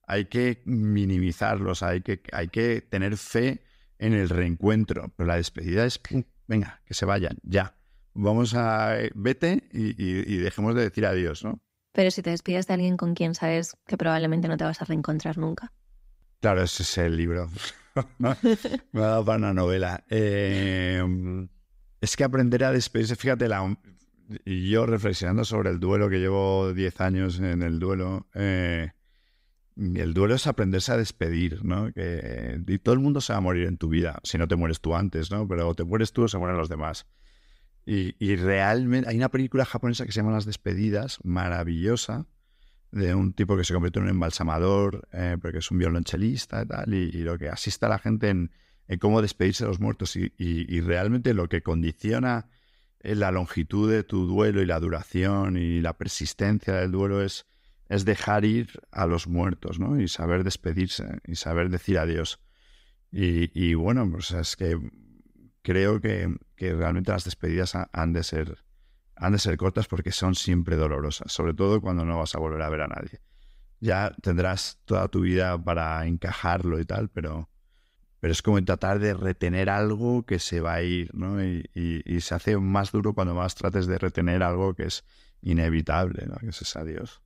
hay que minimizarlo. O sea, hay, que, hay que tener fe en el reencuentro. Pero la despedida es pff, venga, que se vayan. Ya. Vamos a vete y, y, y dejemos de decir adiós. ¿no? Pero si te despidas de alguien con quien sabes que probablemente no te vas a reencontrar nunca. Claro, ese es el libro. Me ha dado para una novela. Eh, es que aprender a despedirse. Fíjate, la, yo reflexionando sobre el duelo que llevo 10 años en el duelo. Eh, el duelo es aprenderse a despedir, ¿no? Que y todo el mundo se va a morir en tu vida, si no te mueres tú antes, ¿no? Pero o te mueres tú o se mueren los demás. Y, y realmente hay una película japonesa que se llama Las despedidas, maravillosa. De un tipo que se convirtió en un embalsamador, eh, porque es un violonchelista y tal, y, y lo que asiste a la gente en, en cómo despedirse de los muertos. Y, y, y realmente lo que condiciona la longitud de tu duelo y la duración y la persistencia del duelo es, es dejar ir a los muertos, ¿no? Y saber despedirse y saber decir adiós. Y, y bueno, pues es que creo que, que realmente las despedidas han de ser. Han de ser cortas porque son siempre dolorosas, sobre todo cuando no vas a volver a ver a nadie. Ya tendrás toda tu vida para encajarlo y tal, pero, pero es como tratar de retener algo que se va a ir, ¿no? Y, y, y se hace más duro cuando más trates de retener algo que es inevitable, ¿no? Que es ese adiós.